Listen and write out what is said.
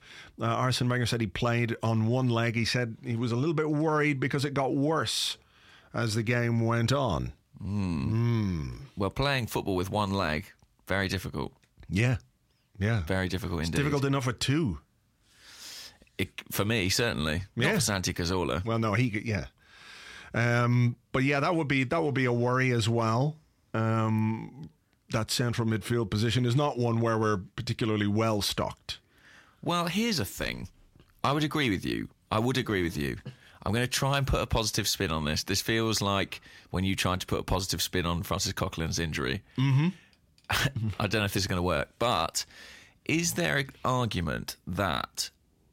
Uh, Arsene Wenger said he played on one leg. He said he was a little bit worried because it got worse as the game went on. Mm. Mm. Well, playing football with one leg very difficult. Yeah, yeah, very difficult indeed. It's difficult enough for two. It, for me, certainly yeah. not. For Santi Cazorla. Well, no, he yeah. Um, but yeah, that would, be, that would be a worry as well. Um, that central midfield position is not one where we're particularly well stocked. well, here's a thing. i would agree with you. i would agree with you. i'm going to try and put a positive spin on this. this feels like when you tried to put a positive spin on francis cochen's injury. Mm-hmm. i don't know if this is going to work, but is there an argument that.